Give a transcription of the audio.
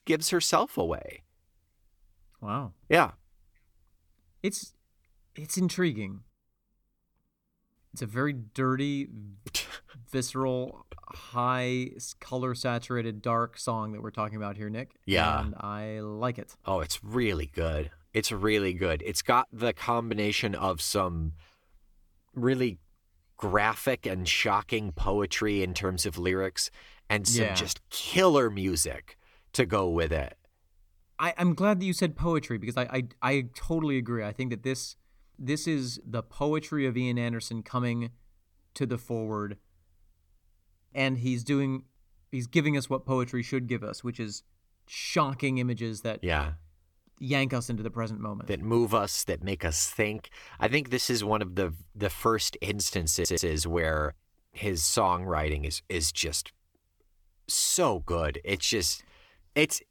gives herself away. Wow. Yeah. It's it's intriguing. It's a very dirty visceral high color saturated dark song that we're talking about here, Nick. Yeah. And I like it. Oh, it's really good. It's really good. It's got the combination of some really graphic and shocking poetry in terms of lyrics and some yeah. just killer music to go with it. I, I'm glad that you said poetry because I, I, I totally agree. I think that this this is the poetry of Ian Anderson coming to the forward and he's doing he's giving us what poetry should give us, which is shocking images that, yeah. yank us into the present moment. that move us, that make us think. I think this is one of the the first instances where his songwriting is is just so good. It's just it's